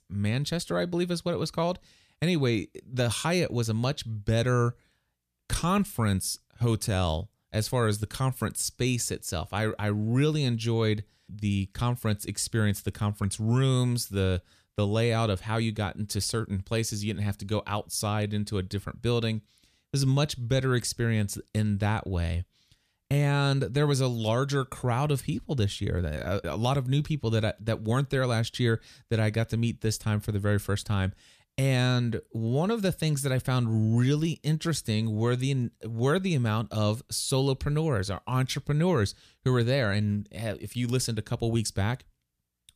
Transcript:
Manchester, I believe is what it was called. Anyway, the Hyatt was a much better conference hotel as far as the conference space itself. I, I really enjoyed the conference experience, the conference rooms, the the layout of how you got into certain places. You didn't have to go outside into a different building. It was a much better experience in that way. And there was a larger crowd of people this year. A lot of new people that I, that weren't there last year that I got to meet this time for the very first time. And one of the things that I found really interesting were the were the amount of solopreneurs or entrepreneurs who were there. And if you listened a couple of weeks back,